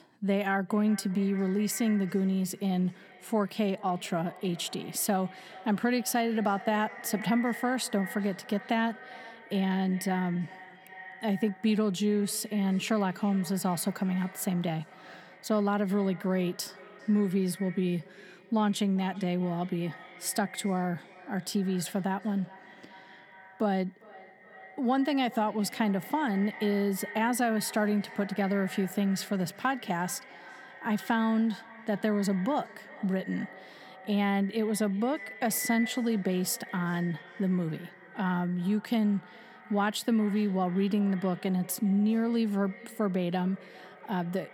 they are going to be releasing the Goonies in 4K Ultra HD. So I'm pretty excited about that. September 1st, don't forget to get that. And um, I think Beetlejuice and Sherlock Holmes is also coming out the same day. So a lot of really great. Movies will be launching that day. We'll all be stuck to our our TVs for that one. But one thing I thought was kind of fun is as I was starting to put together a few things for this podcast, I found that there was a book written, and it was a book essentially based on the movie. Um, you can watch the movie while reading the book, and it's nearly verb- verbatim uh, The